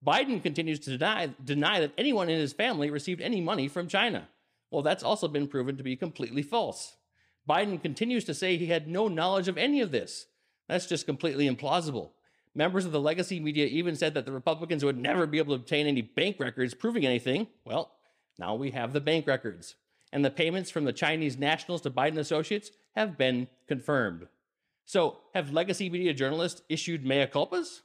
Biden continues to deny, deny that anyone in his family received any money from China. Well, that's also been proven to be completely false. Biden continues to say he had no knowledge of any of this. That's just completely implausible. Members of the legacy media even said that the Republicans would never be able to obtain any bank records proving anything. Well, now we have the bank records. And the payments from the Chinese nationals to Biden associates have been confirmed. So, have legacy media journalists issued mea culpas?